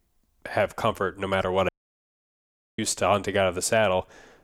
have comfort no matter what used to hunting out of the saddle,